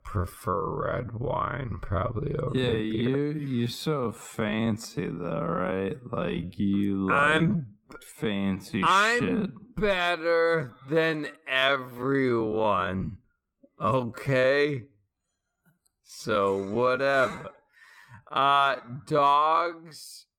prefer red wine, probably over yeah, beer. Yeah, you're, you're so fancy, though, right? Like you like I'm, fancy I'm shit. I'm better than everyone. Okay, so whatever. uh, dogs